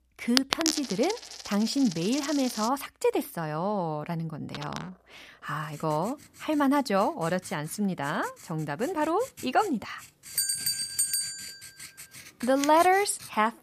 그 편지들은 당신 메일함에서 삭제됐어요. 라는 건데요. 아, 이거 할만하죠? 어렵지 않습니다. 정답은 바로 이겁니다. The letters have